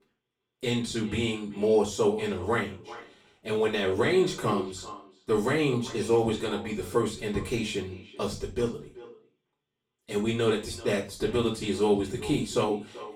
into being more so in a range and when that range comes the range is always going to be the first indication of stability and we know that the, that stability is always the key so